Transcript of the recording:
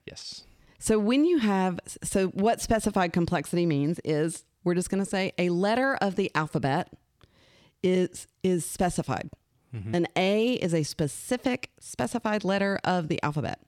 Yes. So when you have so what specified complexity means is we're just gonna say a letter of the alphabet is is specified. Mm-hmm. An A is a specific specified letter of the alphabet.